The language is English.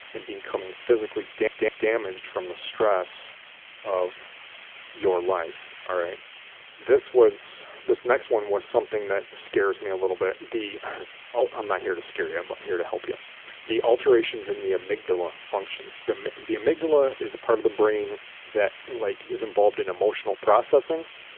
and becoming physically damaged from the stress of your life all right this was this next one was something that scares me a little bit the i'm not here to scare you i'm here to help you the alterations in the amygdala functions the, the amygdala is a part of the brain that like is involved in emotional processing